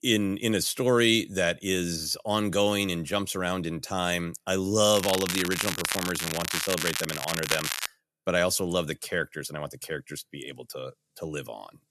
in in a story that is ongoing and jumps around in time i love all of the original performers and want to celebrate them and honor them but i also love the characters and i want the characters to be able to to live on